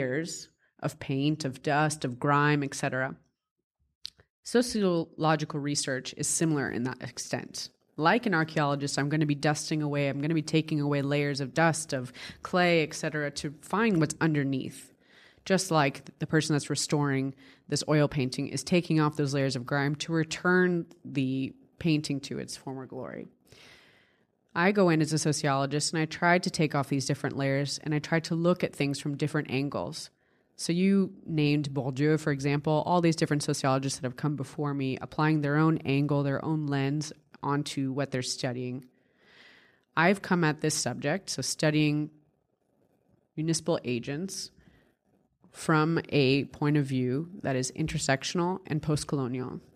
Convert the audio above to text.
of paint, of dust, of grime, et cetera. sociological research is similar in that extent. Like an archaeologist, I'm going to be dusting away, I'm going to be taking away layers of dust, of clay, et cetera, to find what's underneath. Just like the person that's restoring this oil painting is taking off those layers of grime to return the painting to its former glory. I go in as a sociologist and I try to take off these different layers and I try to look at things from different angles. So you named Bourdieu, for example, all these different sociologists that have come before me, applying their own angle, their own lens onto what they're studying i've come at this subject so studying municipal agents from a point of view that is intersectional and postcolonial